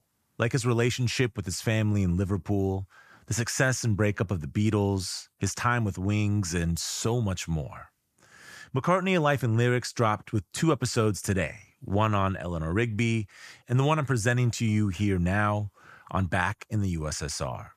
like his relationship with his family in Liverpool, the success and breakup of the Beatles, his time with Wings, and so much more. McCartney A Life and Lyrics dropped with two episodes today, one on Eleanor Rigby and the one I'm presenting to you here now on Back in the USSR.